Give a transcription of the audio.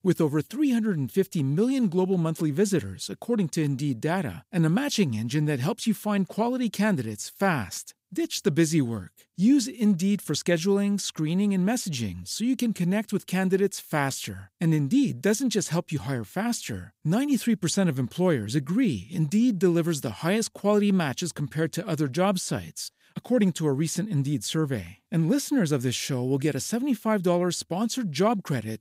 with over 350 million global monthly visitors, according to Indeed data, and a matching engine that helps you find quality candidates fast. Ditch the busy work. Use Indeed for scheduling, screening, and messaging so you can connect with candidates faster. And Indeed doesn't just help you hire faster. 93% of employers agree Indeed delivers the highest quality matches compared to other job sites, according to a recent Indeed survey. And listeners of this show will get a $75 sponsored job credit